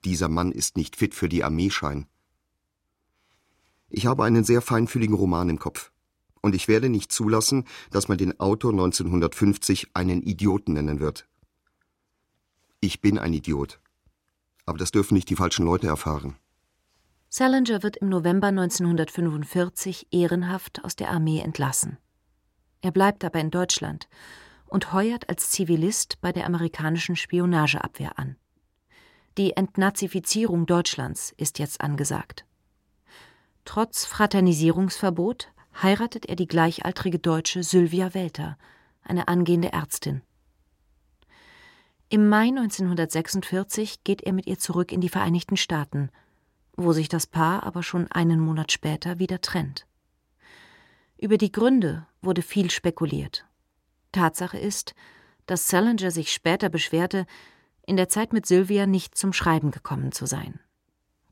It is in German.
dieser Mann ist nicht fit für die Armee-Schein. Ich habe einen sehr feinfühligen Roman im Kopf. Und ich werde nicht zulassen, dass man den Autor 1950 einen Idioten nennen wird. Ich bin ein Idiot. Aber das dürfen nicht die falschen Leute erfahren. Salinger wird im November 1945 ehrenhaft aus der Armee entlassen. Er bleibt aber in Deutschland und heuert als Zivilist bei der amerikanischen Spionageabwehr an. Die Entnazifizierung Deutschlands ist jetzt angesagt. Trotz Fraternisierungsverbot heiratet er die gleichaltrige Deutsche Sylvia Welter, eine angehende Ärztin. Im Mai 1946 geht er mit ihr zurück in die Vereinigten Staaten wo sich das Paar aber schon einen Monat später wieder trennt. Über die Gründe wurde viel spekuliert. Tatsache ist, dass Salinger sich später beschwerte, in der Zeit mit Sylvia nicht zum Schreiben gekommen zu sein.